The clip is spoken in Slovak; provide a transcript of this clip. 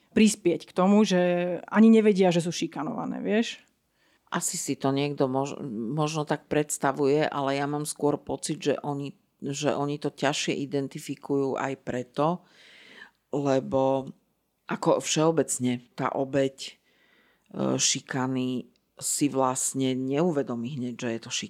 prispieť k tomu, že ani nevedia, že sú šikanované. Vieš? Asi si to niekto možno, možno tak predstavuje, ale ja mám skôr pocit, že oni, že oni to ťažšie identifikujú aj preto, lebo ako všeobecne tá obeď šikany si vlastne neuvedomí hneď, že je to